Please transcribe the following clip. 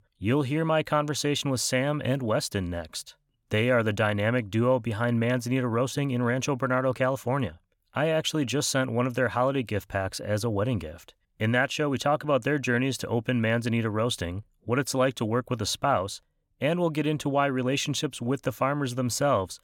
you'll hear my conversation with Sam and Weston next. They are the dynamic duo behind Manzanita Roasting in Rancho Bernardo, California. I actually just sent one of their holiday gift packs as a wedding gift. In that show, we talk about their journeys to open Manzanita Roasting, what it's like to work with a spouse, and we'll get into why relationships with the farmers themselves